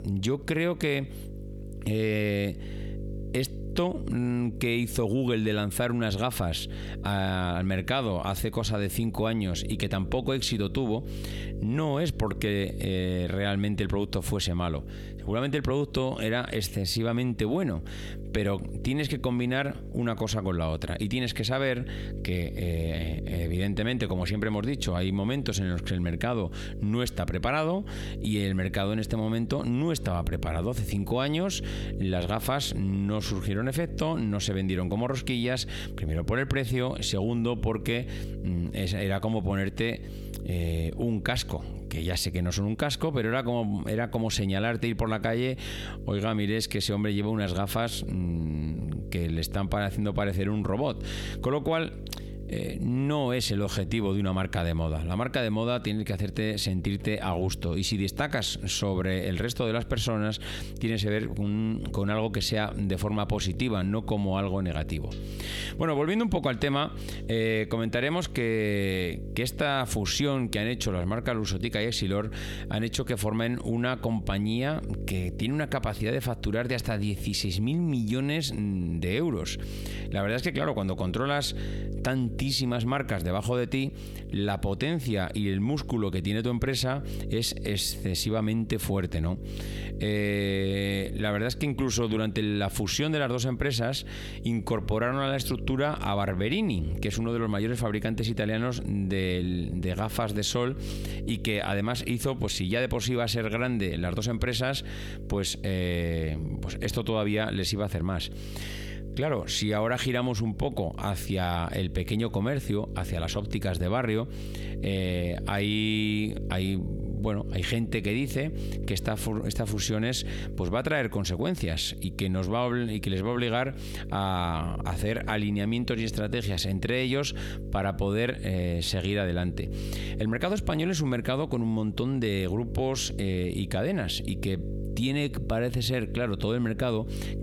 Yo creo que eh, esto que hizo Google de lanzar unas gafas, al mercado hace cosa de cinco años y que tampoco éxito tuvo, no es porque eh, realmente el producto fuese malo. Seguramente el producto era excesivamente bueno. Pero tienes que combinar una cosa con la otra. Y tienes que saber que, eh, evidentemente, como siempre hemos dicho, hay momentos en los que el mercado no está preparado, y el mercado en este momento no estaba preparado. Hace cinco años las gafas no surgieron efecto, no se vendieron como rosquillas. Primero por el precio, segundo porque mm, era como ponerte eh, un casco, que ya sé que no son un casco, pero era como era como señalarte ir por la calle. Oiga, mires es que ese hombre lleva unas gafas que le están haciendo parecer un robot. Con lo cual, eh, no es el objetivo de una marca de moda. La marca de moda tiene que hacerte sentirte a gusto. Y si destacas sobre el resto de las personas, tiene que ver con algo que sea de forma positiva, no como algo negativo. Bueno, volviendo un poco al tema, eh, comentaremos que, que esta fusión que han hecho las marcas Lusotica y Exilor han hecho que formen una compañía que tiene una capacidad de facturar de hasta mil millones de euros. La verdad es que, claro, cuando controlas tantísimas marcas debajo de ti, la potencia y el músculo que tiene tu empresa es excesivamente fuerte, ¿no? Eh, la verdad es que incluso durante la fusión de las dos empresas incorporaron a la estructura a Barberini, que es uno de los mayores fabricantes italianos de, de gafas de sol y que además hizo, pues si ya de por sí iba a ser grande las dos empresas, pues, eh, pues esto todavía les iba a hacer más. Claro, si ahora giramos un poco hacia el pequeño comercio, hacia las ópticas de barrio, eh, hay, hay, bueno, hay gente que dice que esta, esta fusiones pues va a traer consecuencias y que, nos va a, y que les va a obligar a hacer alineamientos y estrategias entre ellos para poder eh, seguir adelante. El mercado español es un mercado con un montón de grupos eh, y cadenas. Y que tiene, parece ser, claro, todo el mercado